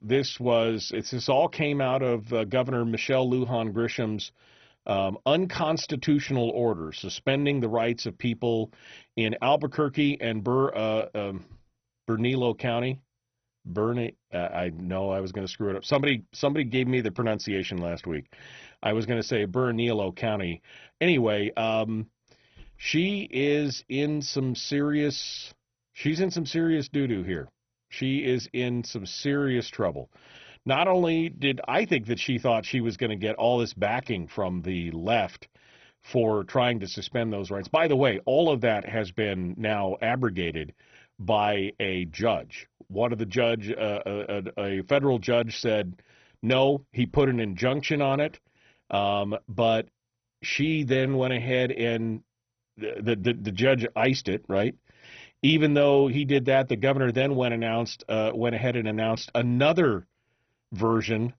this was, it's, this all came out of uh, Governor Michelle Lujan Grisham's um, unconstitutional order suspending the rights of people in Albuquerque and Ber, uh, um, Bernillo County. Bernie, uh, I know I was going to screw it up. Somebody, somebody gave me the pronunciation last week. I was going to say Bernillo County. Anyway, um, she is in some serious, she's in some serious doo doo here. She is in some serious trouble. Not only did I think that she thought she was going to get all this backing from the left for trying to suspend those rights. By the way, all of that has been now abrogated by a judge. One of the judge uh, a, a, a federal judge said, no, he put an injunction on it. Um, but she then went ahead and the, the, the judge iced it, right? Even though he did that, the governor then went, announced, uh, went ahead and announced another version